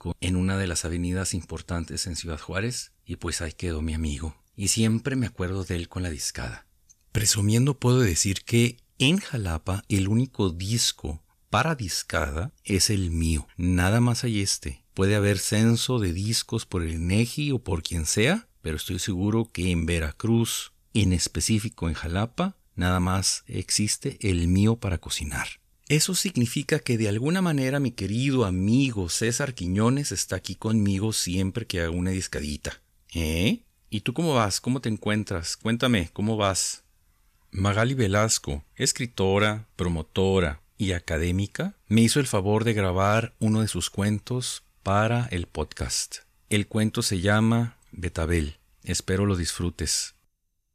en una de las avenidas importantes en Ciudad Juárez, y pues ahí quedó mi amigo. Y siempre me acuerdo de él con la discada. Presumiendo, puedo decir que en Jalapa, el único disco para discada es el mío, nada más hay este. Puede haber censo de discos por el Neji o por quien sea, pero estoy seguro que en Veracruz, en específico en Jalapa, nada más existe el mío para cocinar. Eso significa que de alguna manera mi querido amigo César Quiñones está aquí conmigo siempre que hago una discadita, ¿eh? ¿Y tú cómo vas? ¿Cómo te encuentras? Cuéntame, ¿cómo vas? Magali Velasco, escritora, promotora y académica, me hizo el favor de grabar uno de sus cuentos para el podcast. El cuento se llama Betabel. Espero lo disfrutes.